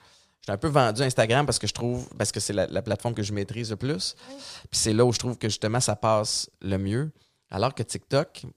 j'ai un peu vendu Instagram parce que je trouve parce que c'est la, la plateforme que je maîtrise le plus oui. puis c'est là où je trouve que justement ça passe le mieux alors que TikTok